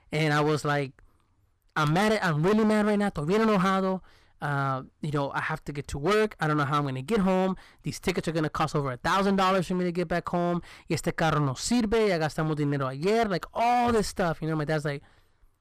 And I was like, I'm mad at I'm really mad right now. Uh, you know, I have to get to work. I don't know how I'm gonna get home. These tickets are gonna cost over a thousand dollars for me to get back home. Este carro no sirve, I dinero like all this stuff. You know, my dad's like,